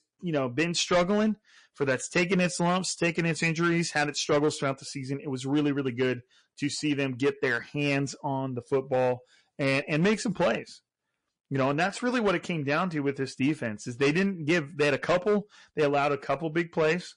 you know, been struggling, for that's taken its lumps, taken its injuries, had its struggles throughout the season. It was really, really good to see them get their hands on the football and and make some plays. You know, and that's really what it came down to with this defense is they didn't give they had a couple they allowed a couple big plays.